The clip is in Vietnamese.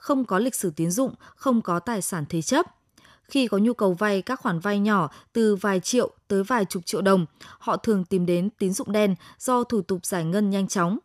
không có lịch sử tiến dụng không có tài sản thế chấp khi có nhu cầu vay các khoản vay nhỏ từ vài triệu tới vài chục triệu đồng họ thường tìm đến tín dụng đen do thủ tục giải ngân nhanh chóng